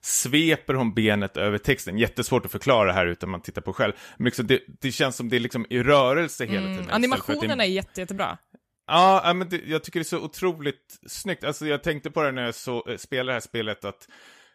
sveper hon benet över texten. Jättesvårt att förklara det här utan man tittar på själv. Men liksom det, det känns som det är liksom i rörelse hela mm. tiden. Animationerna alltså. det... är jätte, jättebra Ja, men det, jag tycker det är så otroligt snyggt. Alltså jag tänkte på det när jag såg, spelade det här spelet att